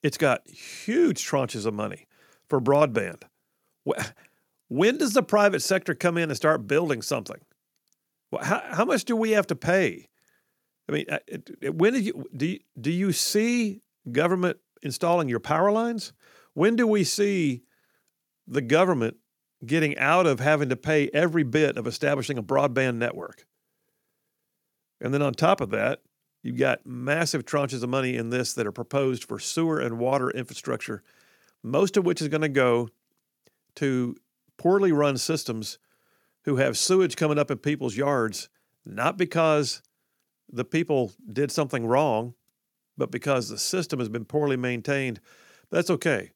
it's got huge tranches of money for broadband. When does the private sector come in and start building something? Well, how, how much do we have to pay? I mean, it, it, when did you, do, you, do you see government installing your power lines? When do we see the government getting out of having to pay every bit of establishing a broadband network? And then on top of that, you've got massive tranches of money in this that are proposed for sewer and water infrastructure, most of which is going to go to poorly run systems who have sewage coming up in people's yards not because the people did something wrong but because the system has been poorly maintained that's okay